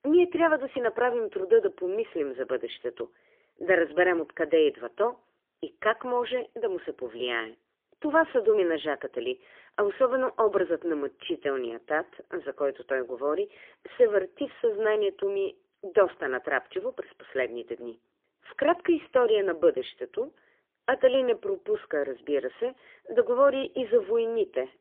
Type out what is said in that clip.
ние трябва да си направим труда да помислим за бъдещето, да разберем откъде идва то и как може да му се повлияе. Това са думи на ли, а особено образът на мъчителният тат, за който той говори, се върти в съзнанието ми доста натрапчиво през последните дни. В кратка история на бъдещето. Атали не пропуска, разбира се, да говори и за войните,